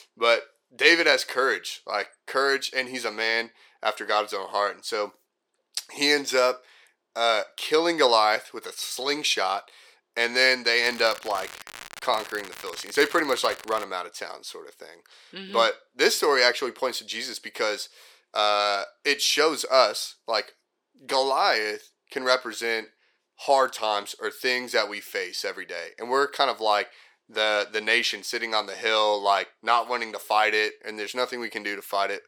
but david has courage like courage and he's a man after god's own heart and so he ends up uh, killing goliath with a slingshot and then they end up like conquering the philistines they pretty much like run them out of town sort of thing mm-hmm. but this story actually points to jesus because uh, it shows us like goliath can represent hard times or things that we face every day and we're kind of like the the nation sitting on the hill like not wanting to fight it and there's nothing we can do to fight it